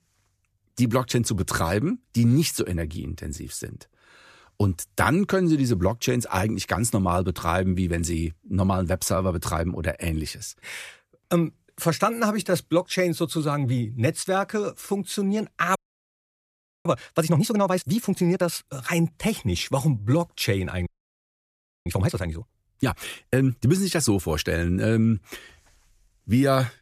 die Blockchain zu betreiben, die nicht so energieintensiv sind. Und dann können sie diese Blockchains eigentlich ganz normal betreiben, wie wenn sie einen normalen Webserver betreiben oder ähnliches. Ähm, verstanden habe ich, dass Blockchains sozusagen wie Netzwerke funktionieren, aber was ich noch nicht so genau weiß, wie funktioniert das rein technisch? Warum Blockchain eigentlich? Warum heißt das eigentlich so? Ja, ähm, die müssen sich das so vorstellen. Ähm, wir